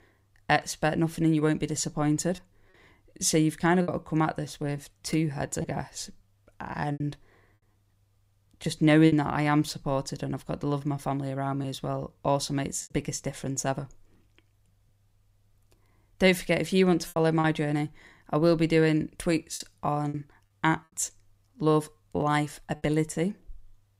expect nothing and you won't be disappointed so you've kind of got to come at this with two heads I guess and just knowing that I am supported and I've got the love of my family around me as well also makes the biggest difference ever don't forget if you want to follow my journey i will be doing tweets on at love life ability